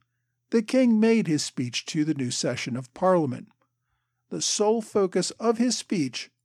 the king made his speech to the new session of Parliament. The sole focus of his speech